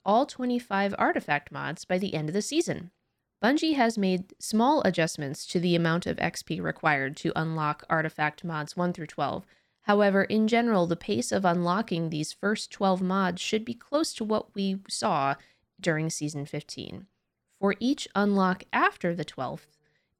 all 25 artifact mods by the end of the season. Bungie has made small adjustments to the amount of XP required to unlock artifact mods 1 through 12. However, in general, the pace of unlocking these first 12 mods should be close to what we saw during Season 15. For each unlock after the 12th,